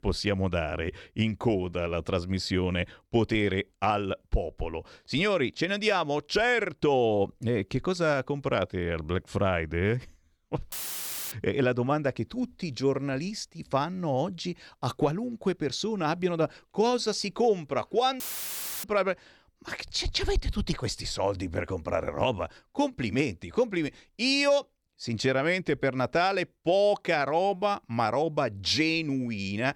possiamo dare in coda alla trasmissione potere al popolo signori ce ne andiamo certo eh, che cosa comprate al black friday è la domanda che tutti i giornalisti fanno oggi a qualunque persona abbiano da cosa si compra quanto compra ma ci avete tutti questi soldi per comprare roba? Complimenti, complimenti. Io, sinceramente, per Natale, poca roba, ma roba genuina,